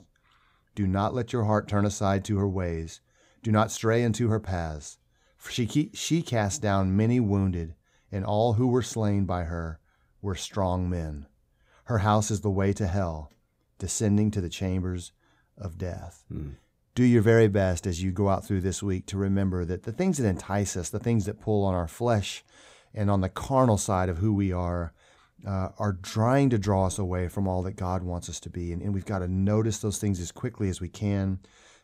Do not let your heart turn aside to her ways, do not stray into her paths. For she, she cast down many wounded, and all who were slain by her were strong men. Her house is the way to hell, descending to the chambers of death. Hmm. Do your very best as you go out through this week to remember that the things that entice us, the things that pull on our flesh, and on the carnal side of who we are, uh, are trying to draw us away from all that God wants us to be. And, and we've got to notice those things as quickly as we can